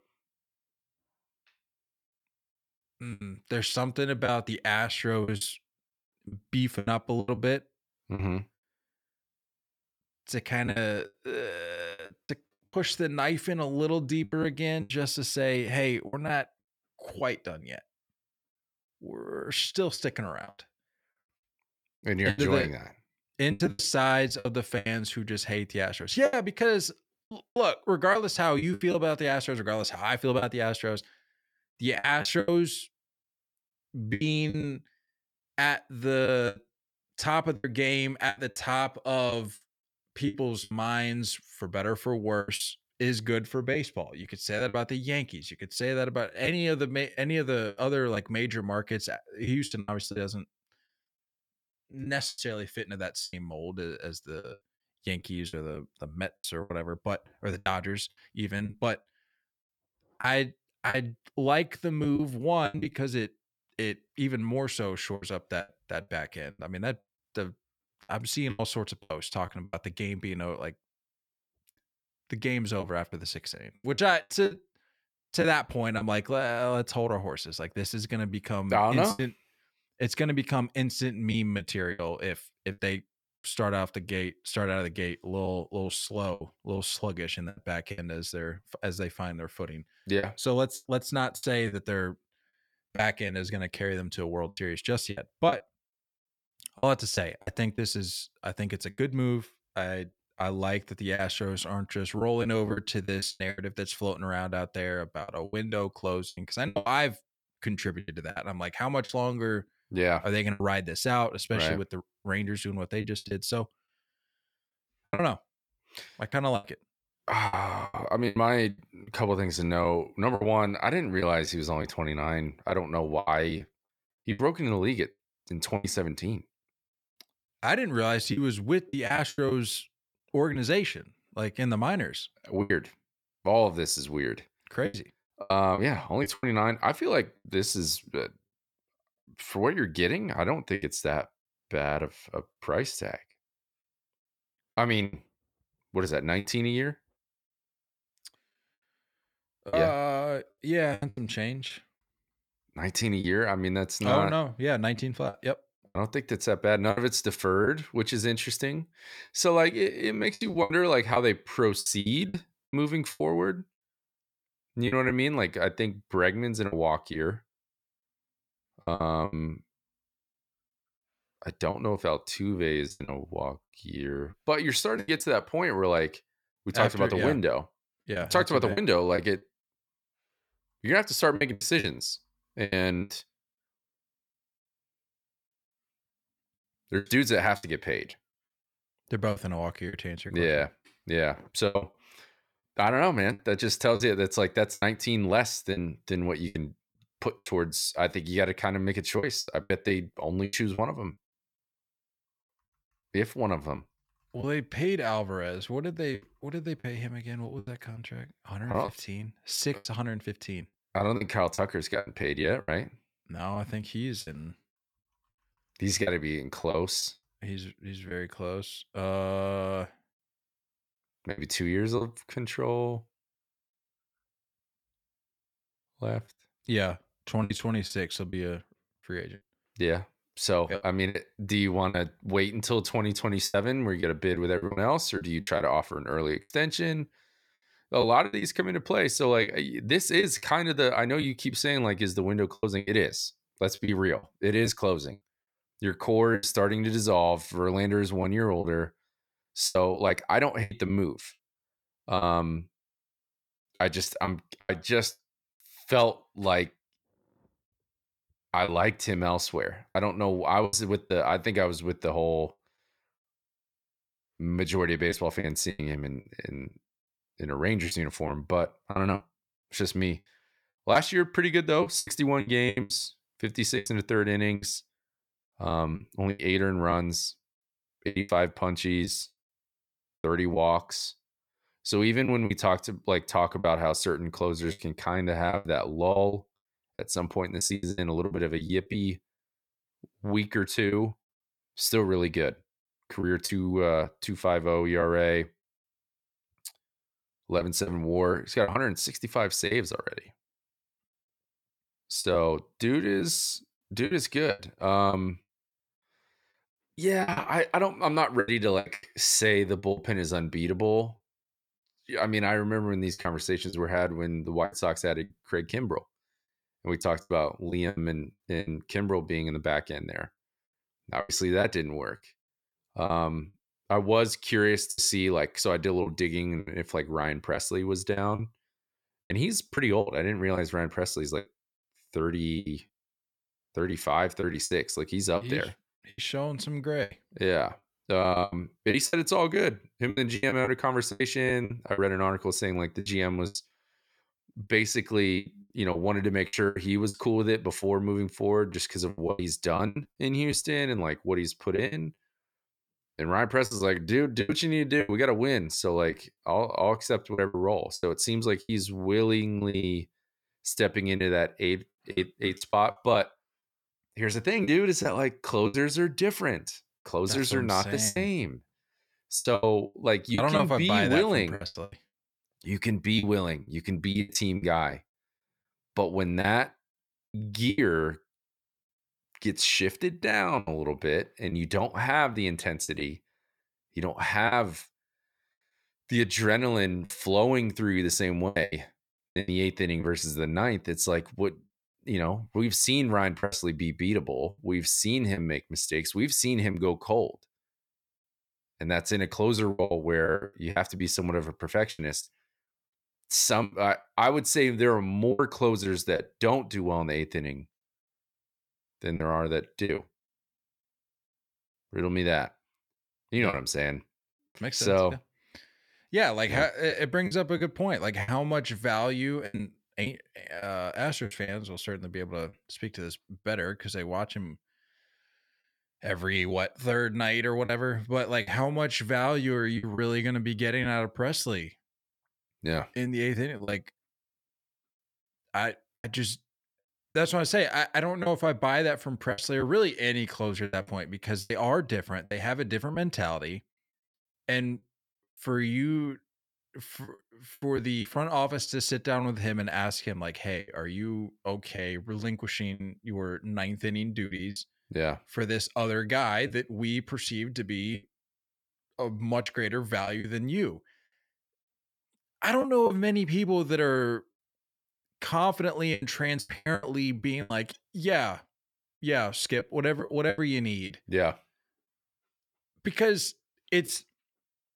mm, there's something about the Astros beefing up a little bit mm-hmm. to kind of. Uh, Push the knife in a little deeper again just to say, hey, we're not quite done yet. We're still sticking around. And you're into enjoying the, that. Into the sides of the fans who just hate the Astros. Yeah, because look, regardless how you feel about the Astros, regardless how I feel about the Astros, the Astros being at the top of their game, at the top of people's minds for better or for worse is good for baseball you could say that about the yankees you could say that about any of the any of the other like major markets houston obviously doesn't necessarily fit into that same mold as the yankees or the the mets or whatever but or the dodgers even but i i like the move one because it it even more so shores up that that back end i mean that the I'm seeing all sorts of posts talking about the game being over, like th- the game's over after the six eight. Which I to to that point I'm like, let's hold our horses. Like this is gonna become instant know. it's gonna become instant meme material if if they start off the gate, start out of the gate a little little slow, a little sluggish in that back end as they're as they find their footing. Yeah. So let's let's not say that their back end is gonna carry them to a World Series just yet. But all that to say, I think this is, I think it's a good move. I i like that the Astros aren't just rolling over to this narrative that's floating around out there about a window closing. Cause I know I've contributed to that. I'm like, how much longer yeah. are they going to ride this out, especially right. with the Rangers doing what they just did? So I don't know. I kind of like it. Uh, I mean, my couple of things to know. Number one, I didn't realize he was only 29. I don't know why he broke into the league it, in 2017. I didn't realize he was with the Astros organization, like in the minors. Weird, all of this is weird, crazy. Um, uh, yeah, only twenty nine. I feel like this is uh, for what you're getting. I don't think it's that bad of a price tag. I mean, what is that, nineteen a year? Uh, yeah, yeah and some change. Nineteen a year. I mean, that's not. Oh no, yeah, nineteen flat. Yep i don't think that's that bad none of it's deferred which is interesting so like it, it makes you wonder like how they proceed moving forward you know what i mean like i think bregman's in a walk year um i don't know if altuve is in a walk year but you're starting to get to that point where like we talked after, about the yeah. window yeah we talked about the they, window like it you're gonna have to start making decisions and There's dudes that have to get paid. They're both in a walk or to Yeah, yeah. So I don't know, man. That just tells you that's like that's 19 less than than what you can put towards. I think you got to kind of make a choice. I bet they only choose one of them. If one of them, well, they paid Alvarez. What did they? What did they pay him again? What was that contract? 115, oh. six, 115. I don't think Kyle Tucker's gotten paid yet, right? No, I think he's in. He's got to be in close. He's he's very close. Uh maybe 2 years of control left. Yeah, 2026 will be a free agent. Yeah. So, yep. I mean, it, do you want to wait until 2027 where you get a bid with everyone else or do you try to offer an early extension? A lot of these come into play, so like this is kind of the I know you keep saying like is the window closing? It is. Let's be real. It is closing. Your core is starting to dissolve. Verlander is one year older, so like I don't hate the move. Um, I just I'm I just felt like I liked him elsewhere. I don't know. I was with the I think I was with the whole majority of baseball fans seeing him in in in a Rangers uniform, but I don't know. It's Just me. Last year, pretty good though. Sixty one games, fifty six in the third innings. Um, only eight earned runs, 85 punchies, 30 walks. So, even when we talk to like talk about how certain closers can kind of have that lull at some point in the season, a little bit of a yippy week or two, still really good. Career two, uh, two five zero ERA, 11 seven war. He's got 165 saves already. So, dude, is dude is good. Um, yeah, I, I don't I'm not ready to like say the bullpen is unbeatable. I mean, I remember when these conversations were had when the White Sox added Craig Kimbrell and we talked about Liam and and Kimbrell being in the back end there. Obviously that didn't work. Um I was curious to see like so I did a little digging and if like Ryan Presley was down. And he's pretty old. I didn't realize Ryan Presley's like thirty, thirty five, thirty six. Like he's up he's- there he's showing some gray. Yeah. Um, but he said it's all good. Him and the GM had a conversation. I read an article saying like the GM was basically, you know, wanted to make sure he was cool with it before moving forward just because of what he's done in Houston and like what he's put in. And Ryan Press is like, "Dude, do what you need to do. We got to win." So like I'll, I'll accept whatever role. So it seems like he's willingly stepping into that eight eight eight spot, but here's the thing dude is that like closers are different closers are not the same so like you I don't can know if i'm willing from you can be willing you can be a team guy but when that gear gets shifted down a little bit and you don't have the intensity you don't have the adrenaline flowing through you the same way in the eighth inning versus the ninth it's like what you know, we've seen Ryan Presley be beatable. We've seen him make mistakes. We've seen him go cold, and that's in a closer role where you have to be somewhat of a perfectionist. Some, uh, I would say, there are more closers that don't do well in the eighth inning than there are that do. Riddle me that. You know yeah. what I'm saying? Makes so, sense. Yeah, yeah like yeah. How, it brings up a good point. Like how much value and. Ain't uh Astros fans will certainly be able to speak to this better because they watch him every what third night or whatever. But like how much value are you really gonna be getting out of Presley? Yeah. In the eighth inning. Like I I just that's what I say. I, I don't know if I buy that from Presley or really any closer at that point because they are different. They have a different mentality. And for you for, for the front office to sit down with him and ask him like hey are you okay relinquishing your ninth inning duties yeah for this other guy that we perceive to be of much greater value than you i don't know of many people that are confidently and transparently being like yeah yeah skip whatever whatever you need yeah because it's